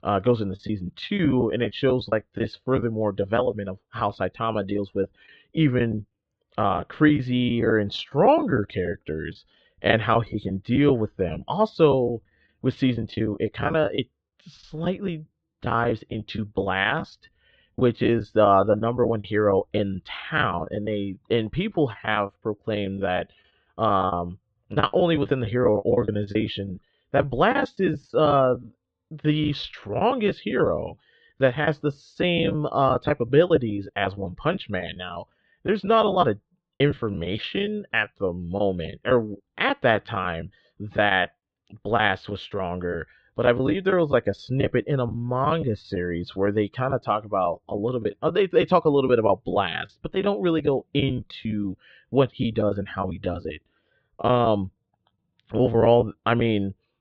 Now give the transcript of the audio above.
uh, goes into season two and it shows like this furthermore development of how saitama deals with even uh, crazier and stronger characters and how he can deal with them also with season two it kind of it slightly dives into blast which is uh, the number one hero in town, and they and people have proclaimed that um, not only within the hero organization that Blast is uh, the strongest hero that has the same uh, type abilities as One Punch Man. Now, there's not a lot of information at the moment or at that time that Blast was stronger. But I believe there was like a snippet in a manga series where they kind of talk about a little bit. They, they talk a little bit about Blast, but they don't really go into what he does and how he does it. Um, overall, I mean,